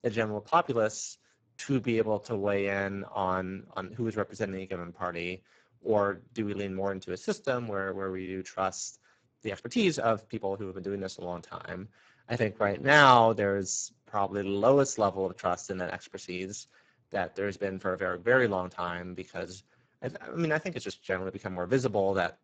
the general populace to be able to weigh in on, on who is representing a given party? Or do we lean more into a system where, where we do trust the expertise of people who have been doing this a long time? I think right now there is probably the lowest level of trust in that expertise that there has been for a very, very long time because. I, th- I mean i think it's just generally become more visible that